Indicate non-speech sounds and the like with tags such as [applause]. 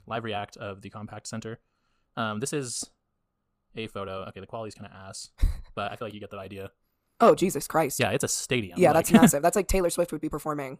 live react of the compact center um this is a photo okay the quality's kind of ass [laughs] but i feel like you get the idea Oh Jesus Christ! Yeah, it's a stadium. Yeah, like, [laughs] that's massive. That's like Taylor Swift would be performing.